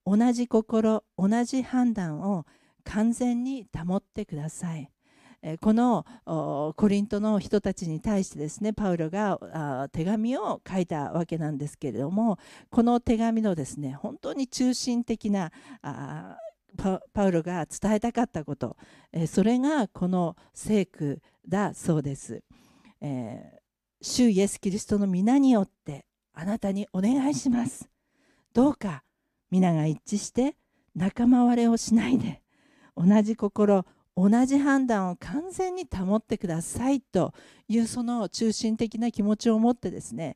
同じ心同じ判断を完全に保ってください、えー、このコリントの人たちに対してですねパウロが手紙を書いたわけなんですけれどもこの手紙のですね本当に中心的なあパ,パウロが伝えたかったこと、えー、それがこの聖句だそうです、えー「主イエス・キリストの皆によってあなたにお願いします」どうか。皆が一致しして仲間割れをしないで、同じ心同じ判断を完全に保ってくださいというその中心的な気持ちを持ってですね